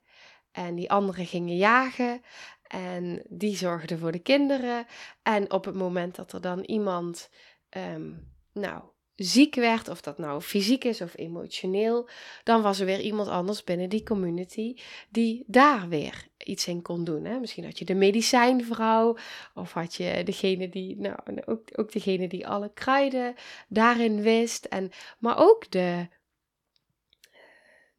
En die anderen gingen jagen. En die zorgde voor de kinderen. En op het moment dat er dan iemand. Um, nou. Ziek werd, of dat nou fysiek is of emotioneel, dan was er weer iemand anders binnen die community die daar weer iets in kon doen. Hè? Misschien had je de medicijnvrouw of had je degene die, nou, ook, ook degene die alle kruiden daarin wist. En, maar ook de,